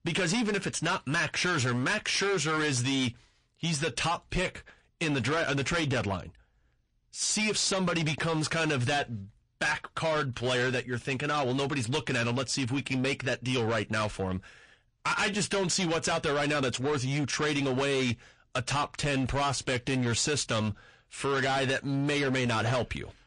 because even if it's not Max Scherzer, Max Scherzer is the he's the top pick in the, in the trade deadline. See if somebody becomes kind of that back card player that you're thinking oh well nobody's looking at him let's see if we can make that deal right now for him I-, I just don't see what's out there right now that's worth you trading away a top 10 prospect in your system for a guy that may or may not help you